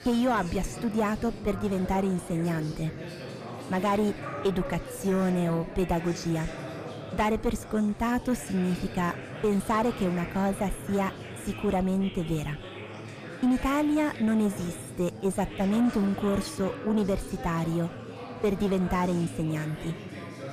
che io abbia studiato per diventare insegnante, magari educazione o pedagogia. Dare per scontato significa pensare che una cosa sia sicuramente vera. In Italia non esiste esattamente un corso universitario per diventare insegnanti,